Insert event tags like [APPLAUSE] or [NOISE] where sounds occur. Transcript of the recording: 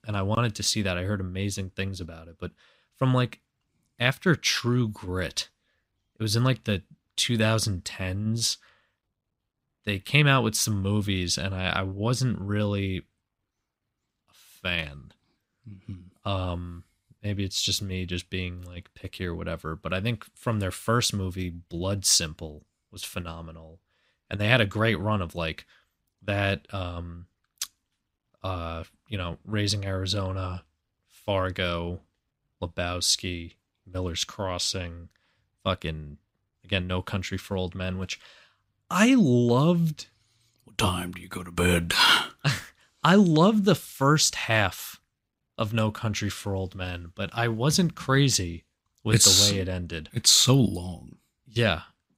and I wanted to see that. I heard amazing things about it. But from like after True Grit, it was in like the 2010s. They came out with some movies and I I wasn't really a fan. Mm-hmm. Um maybe it's just me just being like picky or whatever but i think from their first movie blood simple was phenomenal and they had a great run of like that um uh you know raising arizona fargo lebowski miller's crossing fucking again no country for old men which i loved what time do you go to bed [LAUGHS] i love the first half of no country for old men but i wasn't crazy with it's the way so, it ended it's so long yeah uh,